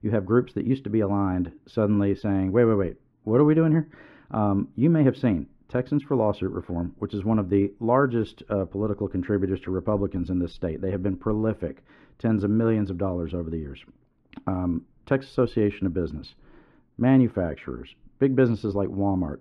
you have groups that used to be aligned suddenly saying wait wait wait what are we doing here um, you may have seen Texans for Lawsuit Reform which is one of the largest uh, political contributors to Republicans in this state they have been prolific tens of millions of dollars over the years um, Texas Association of Business manufacturers big businesses like